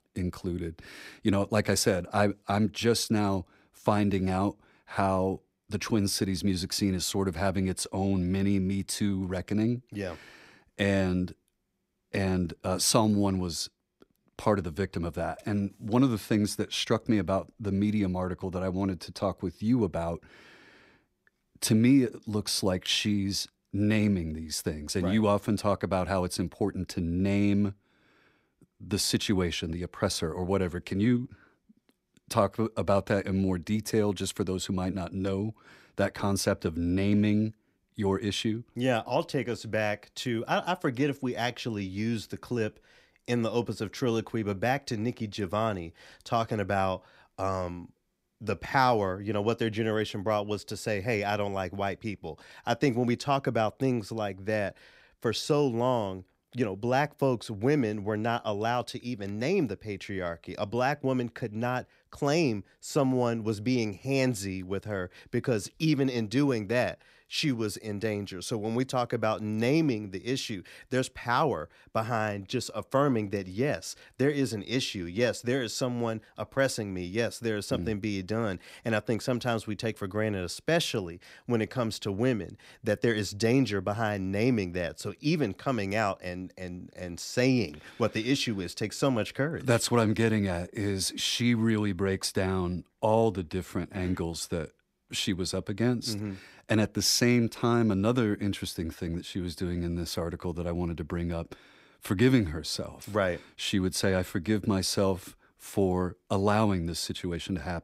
included. You know, like I said, I, I'm just now finding out. How the Twin Cities music scene is sort of having its own mini Me Too reckoning. Yeah. And, and uh, Psalm One was part of the victim of that. And one of the things that struck me about the Medium article that I wanted to talk with you about, to me, it looks like she's naming these things. And right. you often talk about how it's important to name the situation, the oppressor, or whatever. Can you? Talk about that in more detail, just for those who might not know that concept of naming your issue. Yeah, I'll take us back to, I, I forget if we actually used the clip in the Opus of Triloquy, but back to Nikki Giovanni talking about um, the power, you know, what their generation brought was to say, hey, I don't like white people. I think when we talk about things like that, for so long, you know, black folks, women were not allowed to even name the patriarchy. A black woman could not. Claim someone was being handsy with her because even in doing that, she was in danger. So when we talk about naming the issue, there's power behind just affirming that yes, there is an issue. Yes, there is someone oppressing me. Yes, there is something mm-hmm. being done. And I think sometimes we take for granted, especially when it comes to women, that there is danger behind naming that. So even coming out and and and saying what the issue is takes so much courage. That's what I'm getting at. Is she really? Bra- breaks down all the different angles that she was up against. Mm-hmm. And at the same time another interesting thing that she was doing in this article that I wanted to bring up, forgiving herself. Right. She would say I forgive myself for allowing this situation to